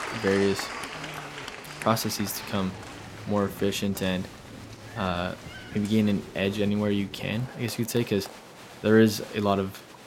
various processes to come. More efficient and uh, maybe gain an edge anywhere you can. I guess you could say because there is a lot of